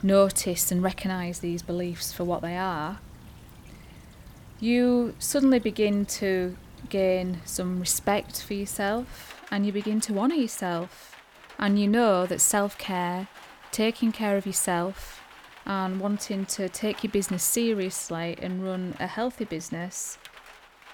notice and recognize these beliefs for what they are you suddenly begin to gain some respect for yourself and you begin to honor yourself and you know that self-care Taking care of yourself and wanting to take your business seriously and run a healthy business